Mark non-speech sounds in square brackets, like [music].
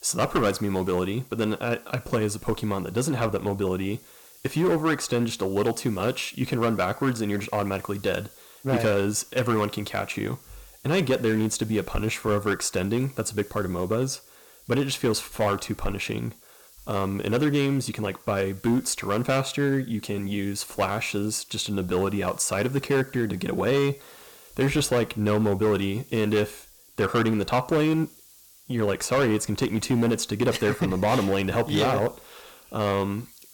So that provides me mobility. But then I, I play as a Pokemon that doesn't have that mobility. If you overextend just a little too much, you can run backwards and you're just automatically dead right. because everyone can catch you. And I get there needs to be a punish for overextending. That's a big part of MOBAs, but it just feels far too punishing. Um, in other games, you can like buy boots to run faster. You can use flashes, just an ability outside of the character to get away. There's just like no mobility. And if they're hurting the top lane, you're like, sorry, it's going to take me two minutes to get up there from the bottom [laughs] lane to help yeah. you out. Um,